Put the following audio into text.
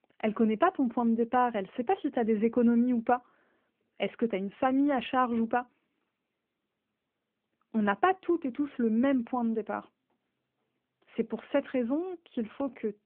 Elle ne connaît pas ton point de départ, elle ne sait pas si tu as des économies ou pas. Est-ce que tu as une famille à charge ou pas On n'a pas toutes et tous le même point de départ. C'est pour cette raison qu'il faut que